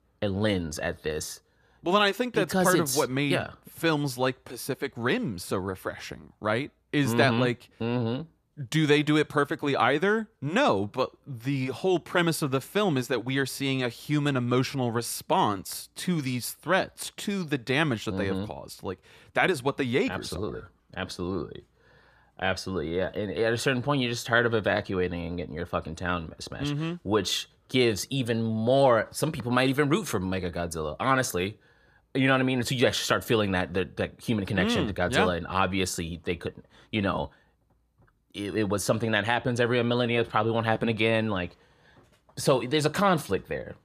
a lens at this. Well then I think that's part of what made yeah. films like Pacific Rim so refreshing, right? Is mm-hmm. that like mm-hmm. do they do it perfectly either? No, but the whole premise of the film is that we are seeing a human emotional response to these threats, to the damage that mm-hmm. they have caused. Like that is what the Absolutely. are. Absolutely. Absolutely. Absolutely, yeah. And at a certain point, you're just tired of evacuating and getting your fucking town Mm smashed, which gives even more. Some people might even root for Mega Godzilla, honestly. You know what I mean? So you actually start feeling that that that human connection Mm -hmm. to Godzilla, and obviously they couldn't. You know, it it was something that happens every millennia. Probably won't happen again. Like, so there's a conflict there,